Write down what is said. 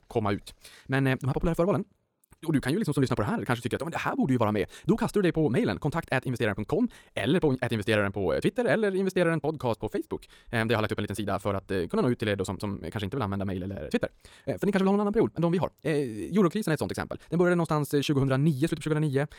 komma ut. Men de här populära förvalen, och du kan ju liksom som lyssnar på det här kanske tycka att ja men det här borde ju vara med. Då kastar du dig på mejlen, kontaktinvesteraren.com eller på investeraren på Twitter eller investeraren podcast på Facebook där jag har lagt upp en liten sida för att kunna nå ut till er som som kanske inte vill använda mail eller twitter. För ni kanske vill ha någon annan period än de vi har. Eurokrisen är ett sådant exempel. Den började någonstans 2009, slutet på